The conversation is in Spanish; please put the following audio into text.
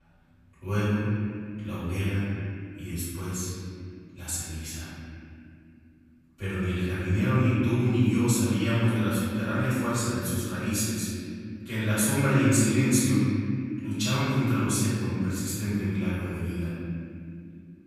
luego la hoguera y después la ceniza. Pero ni el jardinero, ni tú, ni yo sabíamos de la subterránea fuerza de sus raíces, que en la sombra y en silencio luchaban contra lo seco en persistente milagro de vida.